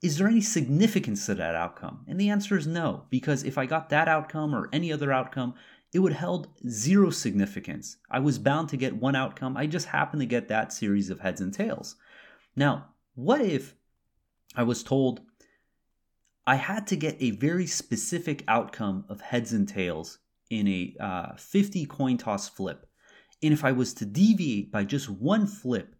is there any significance to that outcome? And the answer is no, because if I got that outcome or any other outcome, it would held zero significance. I was bound to get one outcome. I just happened to get that series of heads and tails. Now, what if I was told I had to get a very specific outcome of heads and tails? In a uh, fifty coin toss flip, and if I was to deviate by just one flip,